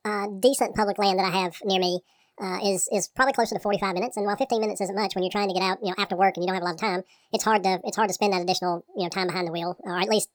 Uh, decent public land that I have near me uh, is is probably closer to forty five minutes. And while fifteen minutes isn't much, when you are trying to get out, you know, after work and you don't have a lot of time, it's hard to it's hard to spend that additional you know time behind the wheel, or at least